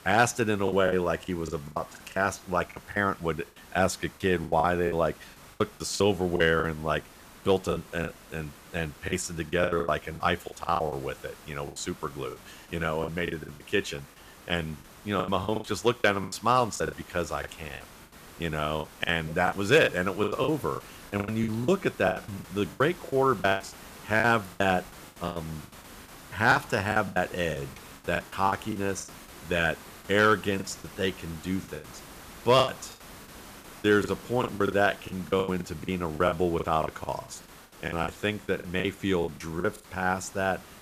asked it in a way like he was about to cast like a parent would ask a kid why they like took the silverware and like Built a, a, and, and pasted together like an Eiffel Tower with it, you know, with super glue, you know, and made it in the kitchen. And, you know, Mahomes just looked at him and smiled and said, Because I can, you know, and that was it. And it was over. And when you look at that, the great quarterbacks have that, um have to have that edge, that cockiness, that arrogance that they can do things. But there's a point where that can go into being a rebel without a cause. And I think that Mayfield drifts past that